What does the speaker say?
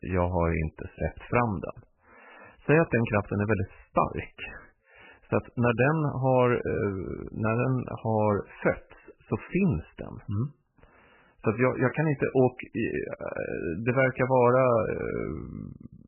jag har inte släppt fram den. Säg att den kraften är väldigt stark. Så att när den har, när den har fötts så finns den. Mm. Så att jag, jag kan inte, och det verkar vara